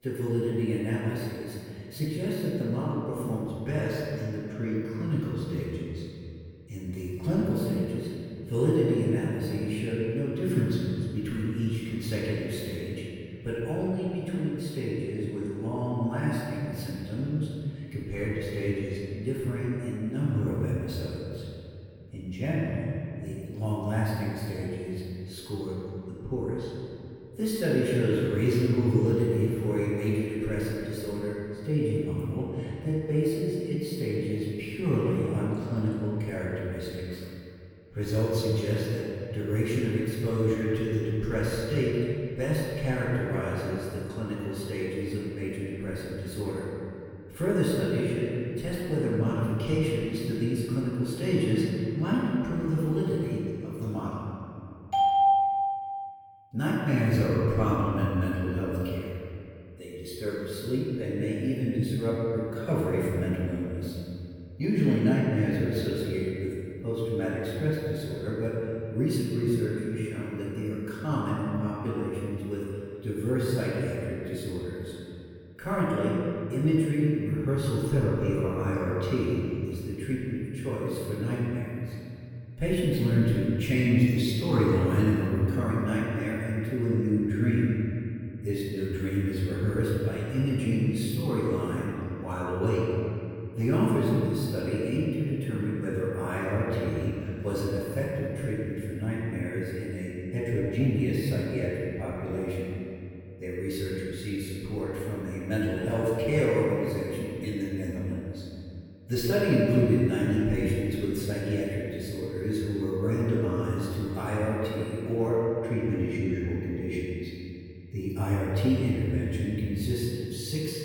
validity analyses suggest that the model performs best in the preclinical stages. In the clinical stages, validity analyses showed no differences between each consecutive stage but only between stages with long-lasting symptoms compared to stages differing in number of episodes. In general, the long-lasting stages scored the poorest. This study shows reasonable validity for a major depressive disorder staging model that bases its stages purely on clinical characteristics. Results suggest that duration of exposure to the depressed state best characterizes the clinical stages of major depressive disorder. Further study should test whether modifications to these clinical stages might improve the validity of the model. Nightmares are a problem in mental health care. They disturb sleep and may even disrupt recovery from mental illness. Usually nightmares are associated with post-traumatic stress disorder, but Recent research has shown that they are common in populations with diverse psychiatric disorders. Currently, imagery rehearsal therapy, or IRT, is the treatment of choice for nightmares. Patients learn to change the storyline of a recurring nightmare into a new dream. This new dream is rehearsed by imaging the storyline while awake. The authors of this study aimed to determine whether IRT was an effective treatment for nightmares in a heterogeneous psychiatric population. Their research received support from a mental health care organization in the Netherlands. The study included 90 patients with psychiatric disorders who were randomized to IRT or treatment-as-usual conditions. The IRT intervention consisted of six